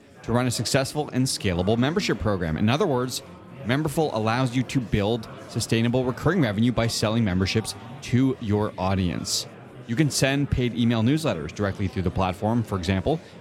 to run a successful and scalable membership program. In other words, memberful allows you to build sustainable recurring revenue by selling memberships to your audience. You can send paid email newsletters directly through the platform, for example,